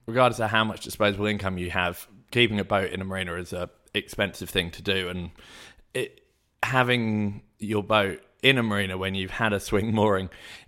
regardless of how much disposable income you have, keeping a boat in a marina is a expensive thing to do and it, having your boat in a marina when you 've had a swing mooring